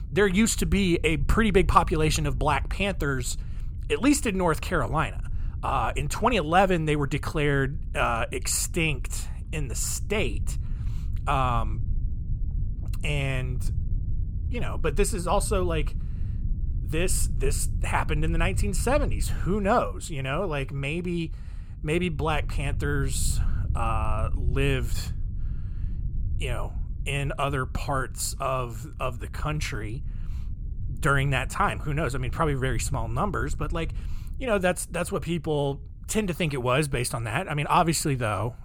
there used to be a pretty big population of black panthers, at least in North Carolina. Uh, in 2011, they were declared uh, extinct in the state. Um, and, you know, but this is also like this. This happened in the 1970s. Who knows? You know, like maybe, maybe Black Panthers uh, lived. You know, in other parts of of the country during that time. Who knows? I mean, probably very small numbers. But like, you know, that's that's what people tend to think it was based on that. I mean, obviously, though,